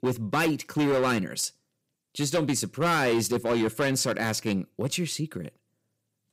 with bite clear aligners just don't be surprised if all your friends start asking what's your secret